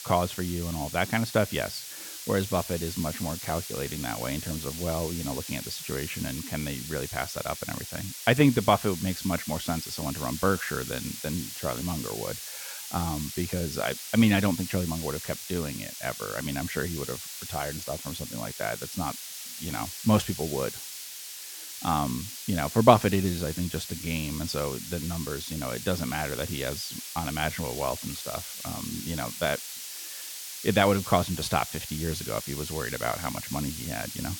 cause for you and all that kind of stuff. Yes, whereas Buffett is much more calculating that way in terms of well, you know, looking at the situation and can they really pass that up and everything. I think the Buffett makes much more sense as someone to run Berkshire than than Charlie Munger would, um because I I mean I don't think Charlie Munger would have kept doing it ever. I mean I'm sure he would have retired and stuff or something like that. That's not you know most people would. Um, you know, for Buffett, it is, I think, just a game, and so the numbers, you know, it doesn't matter that he has unimaginable wealth and stuff. Um, you know that that would have caused him to stop 50 years ago if he was worried about how much money he had. You know,